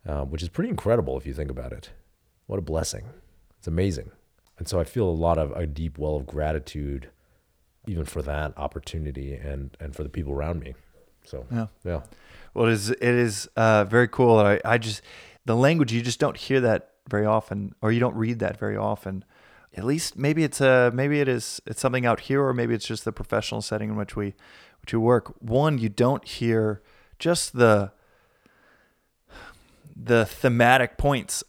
which is pretty incredible if you think about it what a blessing it's amazing and so i feel a lot of a deep well of gratitude even for that opportunity and and for the people around me so yeah, yeah. well it is it is uh, very cool I, I just the language you just don't hear that very often or you don't read that very often at least maybe it's a maybe it is it's something out here or maybe it's just the professional setting in which we which we work one you don't hear just the the thematic points